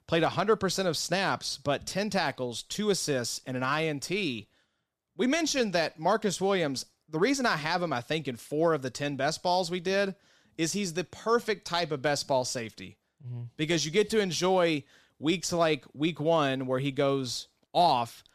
played 100% of snaps, but 10 tackles, 2 assists, and an INT. We mentioned that Marcus Williams, the reason I have him, I think, in four of the 10 best balls we did, is he's the perfect type of best ball safety mm-hmm. because you get to enjoy weeks like week one where he goes off,